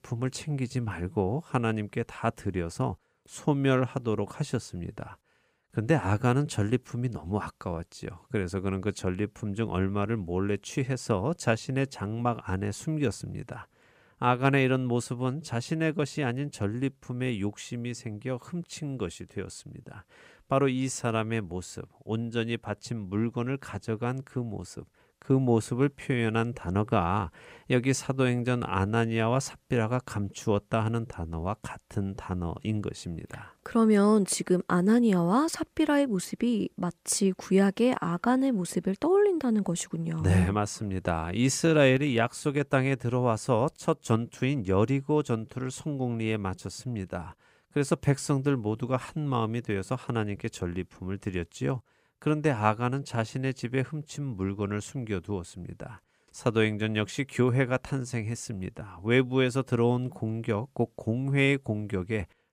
챙기지 말고 하나님께 다 드려서 소멸하도록 하셨습니다. 근데 아간은 전리품이 너무 아까웠지요. 그래서 그는 그 전리품 중 얼마를 몰래 취해서 자신의 장막 안에 숨겼습니다. 아간의 이런 모습은 자신의 것이 아닌 전리품에 욕심이 생겨 훔친 것이 되었습니다. 바로 이 사람의 모습, 온전히 바친 물건을 가져간 그 모습, 그 모습을 표현한 단어가 여기 사도행전 아나니아와 삽비라가 감추었다 하는 단어와 같은 단어인 것입니다. 그러면 지금 아나니아와 삽비라의 모습이 마치 구약의 아간의 모습을 떠올린다는 것이군요. 네, 맞습니다. 이스라엘이 약속의 땅에 들어와서 첫 전투인 여리고 전투를 성공리에 맞췄습니다. 그래서 백성들 모두가 한 마음이 되어서 하나님께 전리품을 드렸지요. 그런데 아가는 자신의 집에 훔친 물건을 숨겨두었습니다. 사도행전 역시 교회가 탄생했습니다. 외부에서 들어온 공격, 곧 공회의 공격에